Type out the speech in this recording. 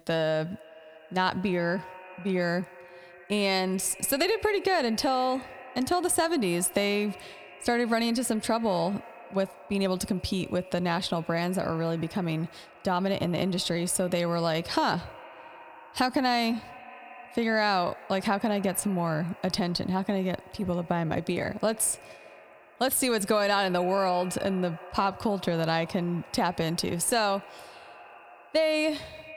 the not beer beer, and so they did pretty good until until the 70s. They started running into some trouble with being able to compete with the national brands that were really becoming dominant in the industry so they were like huh how can i figure out like how can i get some more attention how can i get people to buy my beer let's let's see what's going on in the world and the pop culture that i can tap into so they